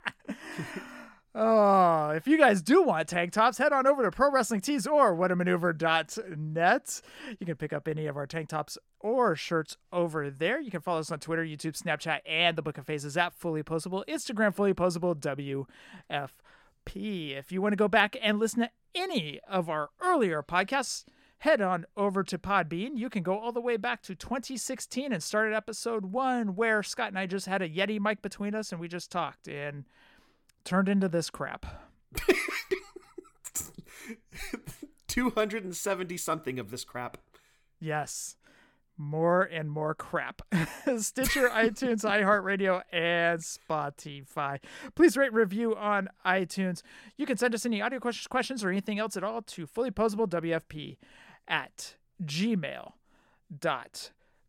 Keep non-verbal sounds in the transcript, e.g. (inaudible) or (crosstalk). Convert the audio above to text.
Oh, if you guys do want tank tops, head on over to Pro Wrestling Tees or dot net. You can pick up any of our tank tops or shirts over there. You can follow us on Twitter, YouTube, Snapchat, and the Book of Faces at Fully Postable Instagram, Fully posable WFP. If you want to go back and listen to any of our earlier podcasts, head on over to Podbean. You can go all the way back to 2016 and start at Episode 1, where Scott and I just had a Yeti mic between us and we just talked and... Turned into this crap. 270 (laughs) something of this crap. Yes. More and more crap. (laughs) Stitcher (laughs) iTunes, (laughs) iHeartRadio, and Spotify. Please rate review on iTunes. You can send us any audio questions, questions, or anything else at all to fully at gmail. Dot